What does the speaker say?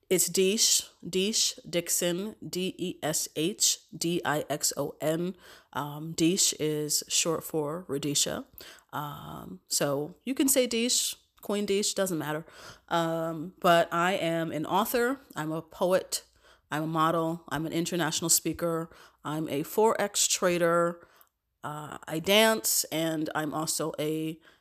it's Dish Dish Dixon D E S H D I X O N um Dish is short for Rhodesia. Um so you can say Dish Queen Dish doesn't matter, um, but I am an author, I'm a poet, I'm a model, I'm an international speaker, I'm a forex trader, uh, I dance, and I'm also a